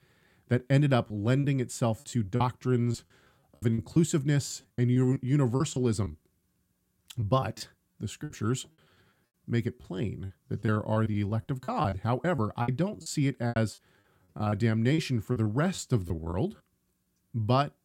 that ended up lending itself to doctrines. Of inclusiveness and universalism. But the scriptures make it plain that there are the elect of God. However, I don't see it as uh, damnation for the rest of the world, but